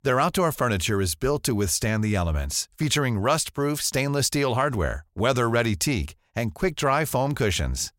Their outdoor furniture is built to withstand the elements, featuring rust-proof stainless steel hardware, weather-ready teak, and quick-dry foam cushions.